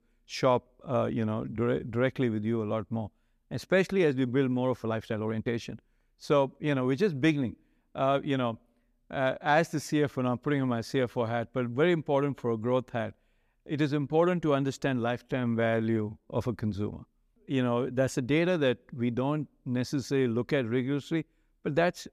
shop, uh, you know, dire- directly with you a lot more, especially as we build more of a lifestyle orientation. So, you know, we're just beginning. Uh, you know, uh, as the CFO, now I'm putting on my CFO hat, but very important for a growth hat, it is important to understand lifetime value of a consumer. You know, that's a data that we don't necessarily look at rigorously, but that's